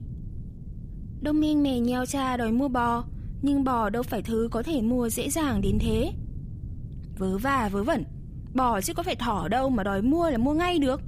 Đông Minh mề nheo cha đòi mua bò, nhưng bò đâu phải thứ có thể mua dễ dàng đến thế. Vớ và vớ vẩn, bò chứ có phải thỏ đâu mà đòi mua là mua ngay được